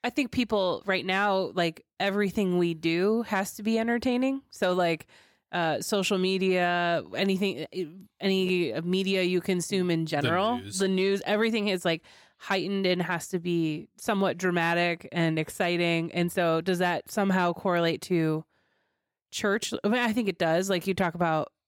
I think people right now, like everything we do, has to be entertaining. So, like, uh, social media, anything, any media you consume in general, the news, the news everything is like heightened and has to be somewhat dramatic and exciting and so does that somehow correlate to church i, mean, I think it does like you talk about